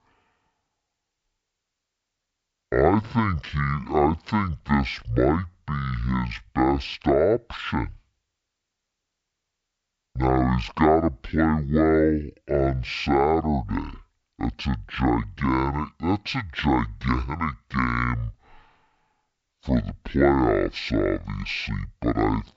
i think he i think this might be his best option now he's got to play well on saturday that's a gigantic that's a gigantic game for the playoffs obviously but i